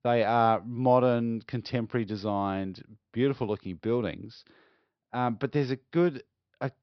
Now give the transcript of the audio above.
They are modern, contemporary designed, beautiful looking buildings. um, But there's a good. A